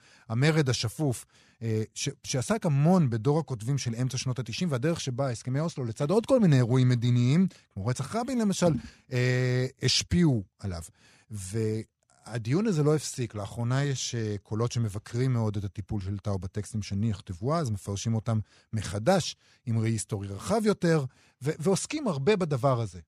המרד השפוף, ש- שעסק המון בדור הכותבים של אמצע שנות ה-90, והדרך שבה הסכמי אוסלו לצד עוד כל מיני אירועים מדיניים, כמו רצח רבין למשל, א- א- השפיעו עליו. ו- הדיון הזה לא הפסיק. לאחרונה יש קולות שמבקרים מאוד את הטיפול של טאו בטקסטים שנכתבו אז, מפרשים אותם מחדש, עם ראי היסטורי רחב יותר, ו- ועוסקים הרבה בדבר הזה.